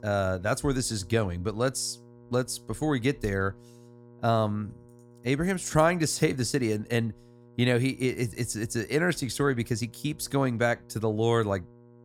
Uh, that's where this is going. But let's let's before we get there, um, Abraham's trying to save the city, and and you know he it, it's it's an interesting story because he keeps going back to the Lord like